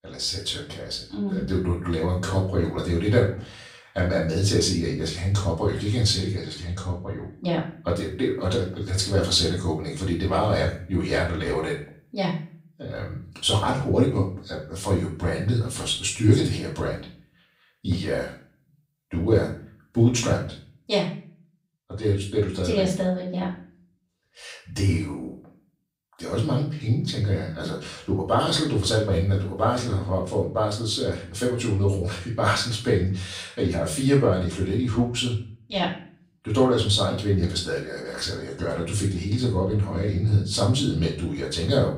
eller sætterkasse, mm-hmm. du, du, du laver en kopperjul, det er jo det der er med til at sige, at jeg skal have en kopperjul, ikke have en sætterkasse, jeg skal have en kopperjul. Yeah. Og, det, det, og det, det skal være for sætterkopperne, fordi det var jo jer der laver den. Yeah. Um, så ret hurtigt på, for at jo brandet og for, at styrke det her brand i uh, du er bootstrapped Ja. Yeah. Og det, det er det du stadigvæk. Det er jeg stadigvæk ja. Yeah det er jo det er også mange penge, tænker jeg. Altså, du er på barsel, du fortalte mig inden, at du er på barsel, har fået for en barsels af uh, 2500 kroner i barselspenge, at I har fire børn, I flyttet i huset. Ja. Du står der som sej kvinde, jeg vil stadig være iværksætter, jeg gør det, du fik det hele til godt op i en højere enhed, samtidig med, at du, jeg tænker,